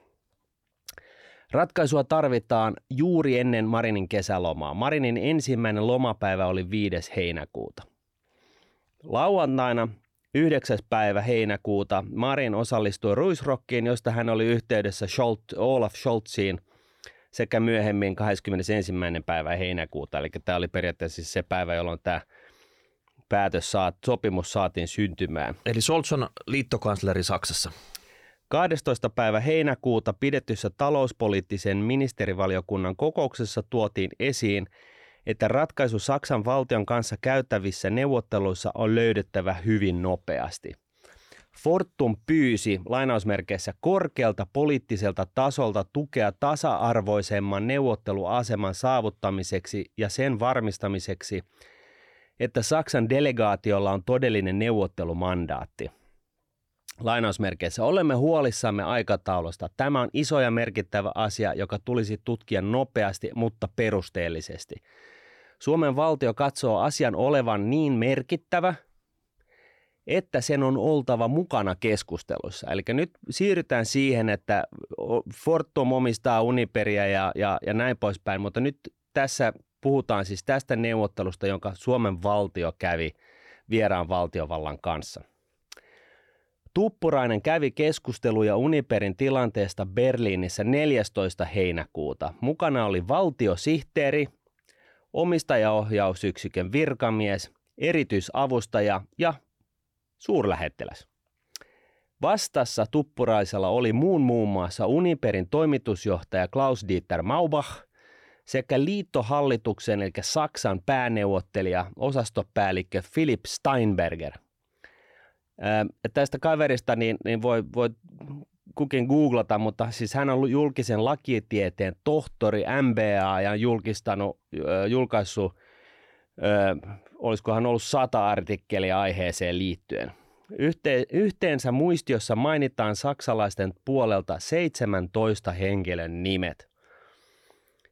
Ratkaisua tarvitaan juuri ennen Marinin kesälomaa. Marinin ensimmäinen lomapäivä oli 5. heinäkuuta. Lauantaina 9. päivä heinäkuuta Marin osallistui Ruisrokkiin, josta hän oli yhteydessä Olaf Scholziin, sekä myöhemmin 21. päivä heinäkuuta. Eli tämä oli periaatteessa se päivä, jolloin tämä sopimus saatiin syntymään. Eli Scholz on liittokansleri Saksassa. 12. päivä heinäkuuta pidetyssä talouspoliittisen ministerivaliokunnan kokouksessa tuotiin esiin, että ratkaisu Saksan valtion kanssa käytävissä neuvotteluissa on löydettävä hyvin nopeasti. Fortun pyysi, lainausmerkeissä, korkealta poliittiselta tasolta tukea tasa-arvoisemman neuvotteluaseman saavuttamiseksi ja sen varmistamiseksi, että Saksan delegaatiolla on todellinen neuvottelumandaatti. Lainausmerkeissä. Olemme huolissamme aikataulusta. Tämä on iso ja merkittävä asia, joka tulisi tutkia nopeasti, mutta perusteellisesti. Suomen valtio katsoo asian olevan niin merkittävä, että sen on oltava mukana keskustelussa. Eli nyt siirrytään siihen, että Forto omistaa Uniperia ja, ja, ja näin poispäin, mutta nyt tässä puhutaan siis tästä neuvottelusta, jonka Suomen valtio kävi vieraan valtiovallan kanssa. Tuppurainen kävi keskusteluja Uniperin tilanteesta Berliinissä 14. heinäkuuta. Mukana oli valtiosihteeri, omistajaohjausyksikön virkamies, erityisavustaja ja suurlähettiläs. Vastassa Tuppuraisella oli muun muun muassa Uniperin toimitusjohtaja Klaus-Dieter Maubach sekä liittohallituksen eli Saksan pääneuvottelija osastopäällikkö Philip Steinberger – Tästä kaverista niin, niin voi, voi kukin googlata, mutta siis hän on ollut julkisen lakitieteen tohtori MBA ja julkaisu julkaissut, olisikohan ollut sata artikkelia aiheeseen liittyen. Yhteensä muistiossa mainitaan saksalaisten puolelta 17 henkilön nimet.